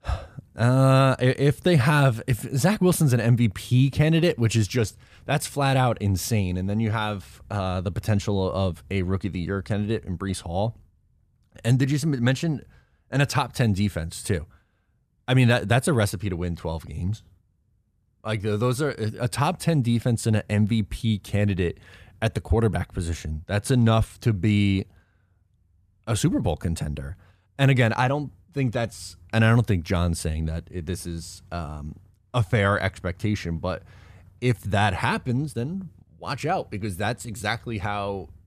uh, if they have if zach wilson's an mvp candidate which is just that's flat out insane. And then you have uh, the potential of a rookie of the year candidate in Brees Hall. And did you mention, and a top 10 defense, too? I mean, that that's a recipe to win 12 games. Like, those are a top 10 defense and an MVP candidate at the quarterback position. That's enough to be a Super Bowl contender. And again, I don't think that's, and I don't think John's saying that this is um, a fair expectation, but. If that happens, then watch out because that's exactly how